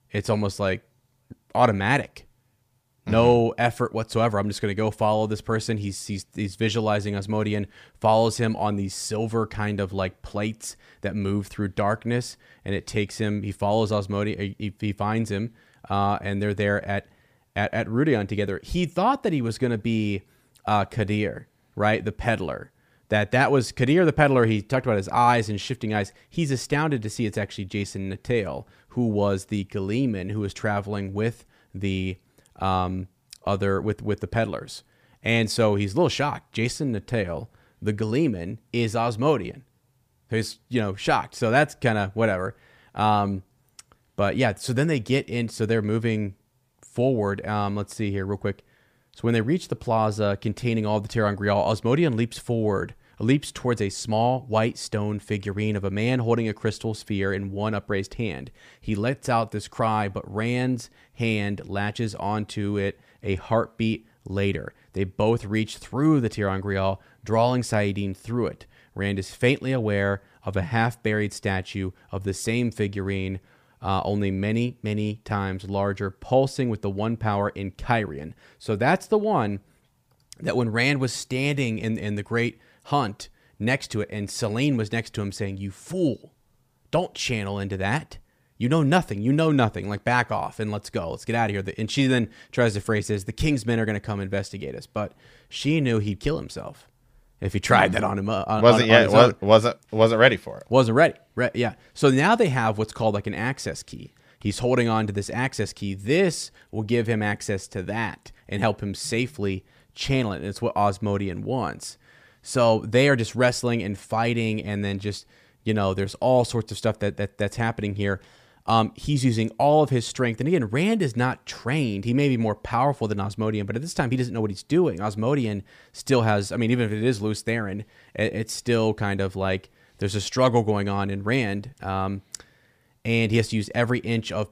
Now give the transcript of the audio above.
it's almost like automatic. No mm-hmm. effort whatsoever. I'm just going to go follow this person. He's, he's, he's visualizing Osmodian, follows him on these silver kind of like plates that move through darkness, and it takes him. He follows Osmodian, he, he finds him, uh, and they're there at, at, at Rudion together. He thought that he was going to be Kadir, uh, right? The peddler. That that was Kadir, the peddler. He talked about his eyes and shifting eyes. He's astounded to see it's actually Jason Natale, who was the Gileman who was traveling with the. Um, other with with the peddlers, and so he's a little shocked. Jason Natale, the gleeman is Osmodian. He's you know shocked. So that's kind of whatever. Um, but yeah. So then they get in. So they're moving forward. Um, let's see here real quick. So when they reach the plaza containing all the Tehran Grial, Osmodian leaps forward. Leaps towards a small white stone figurine of a man holding a crystal sphere in one upraised hand. He lets out this cry, but Rand's hand latches onto it a heartbeat later. They both reach through the Tyrangrial, drawing Saidine through it. Rand is faintly aware of a half buried statue of the same figurine, uh, only many, many times larger, pulsing with the one power in Kyrian. So that's the one that when Rand was standing in in the great Hunt next to it, and Selene was next to him saying, You fool, don't channel into that. You know nothing, you know nothing. Like, back off and let's go, let's get out of here. And she then tries to the phrase this The king's men are gonna come investigate us, but she knew he'd kill himself if he tried that on him. On, wasn't on, on was, was it, was it ready for it, wasn't ready, right? Re- yeah. So now they have what's called like an access key. He's holding on to this access key. This will give him access to that and help him safely channel it. And it's what Osmodian wants. So they are just wrestling and fighting, and then just, you know, there's all sorts of stuff that, that, that's happening here. Um, he's using all of his strength. And again, Rand is not trained. He may be more powerful than Osmodian, but at this time, he doesn't know what he's doing. Osmodian still has, I mean, even if it is loose Theron, it's still kind of like there's a struggle going on in Rand. Um, and he has to use every inch of